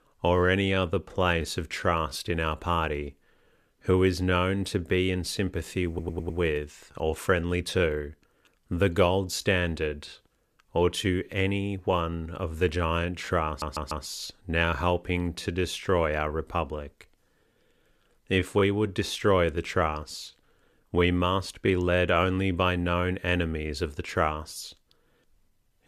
or any other place of trust in our party. Who is known to be in sympathy with or friendly to the gold standard or to any one of the giant trusts now helping to destroy our republic? If we would destroy the trusts, we must be led only by known enemies of the trusts.